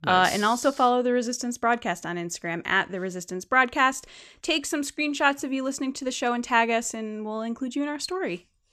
uh, and also follow the resistance broadcast on instagram at the resistance broadcast take some screenshots of you listening to the show and tag us and we'll include you in our story